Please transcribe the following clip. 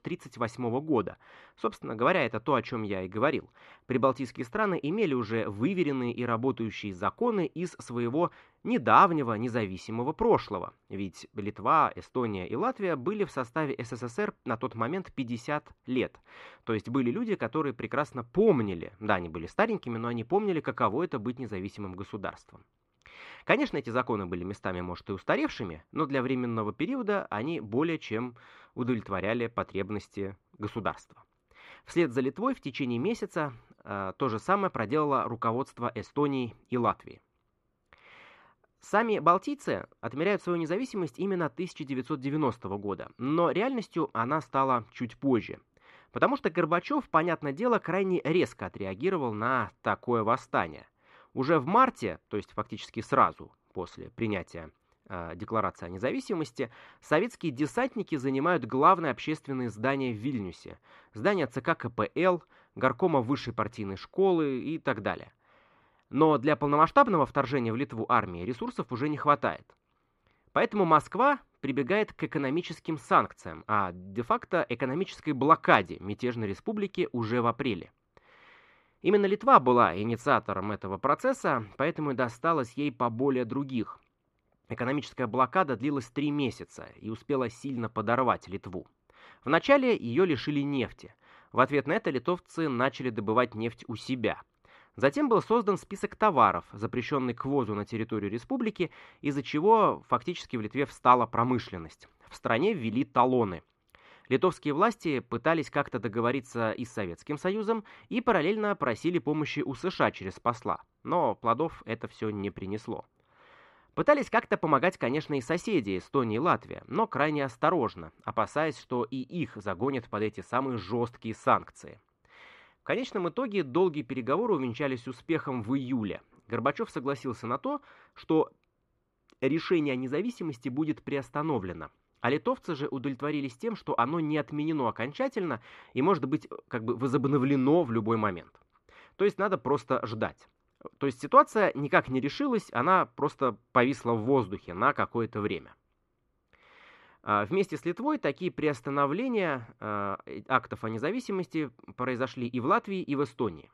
года. Собственно говоря, это то, о чем я и говорил. Прибалтийские страны имели уже выверенные и работающие законы из своего недавнего независимого прошлого. Ведь Литва, Эстония и Латвия были в составе СССР на тот момент 50 лет. То есть были люди, которые прекрасно помнили, да, они были старенькими, но они помнили, каково это быть независимым государством. Конечно, эти законы были местами, может, и устаревшими, но для временного периода они более чем удовлетворяли потребности государства. Вслед за Литвой в течение месяца э, то же самое проделало руководство Эстонии и Латвии. Сами балтийцы отмеряют свою независимость именно 1990 года, но реальностью она стала чуть позже, потому что Горбачев, понятное дело, крайне резко отреагировал на такое восстание. Уже в марте, то есть фактически сразу после принятия э, Декларации о независимости, советские десантники занимают главное общественное здание в Вильнюсе здание ЦК КПЛ, горкома высшей партийной школы и так далее. Но для полномасштабного вторжения в Литву армии ресурсов уже не хватает. Поэтому Москва прибегает к экономическим санкциям, а де-факто экономической блокаде Мятежной Республики уже в апреле. Именно Литва была инициатором этого процесса, поэтому и досталось ей более других. Экономическая блокада длилась три месяца и успела сильно подорвать Литву. Вначале ее лишили нефти. В ответ на это литовцы начали добывать нефть у себя. Затем был создан список товаров, запрещенный к возу на территорию республики, из-за чего фактически в Литве встала промышленность. В стране ввели талоны, Литовские власти пытались как-то договориться и с Советским Союзом, и параллельно просили помощи у США через посла. Но плодов это все не принесло. Пытались как-то помогать, конечно, и соседи Эстонии и Латвии, но крайне осторожно, опасаясь, что и их загонят под эти самые жесткие санкции. В конечном итоге долгие переговоры увенчались успехом в июле. Горбачев согласился на то, что решение о независимости будет приостановлено, а литовцы же удовлетворились тем, что оно не отменено окончательно и может быть как бы возобновлено в любой момент. То есть надо просто ждать. То есть ситуация никак не решилась, она просто повисла в воздухе на какое-то время. Вместе с Литвой такие приостановления актов о независимости произошли и в Латвии, и в Эстонии.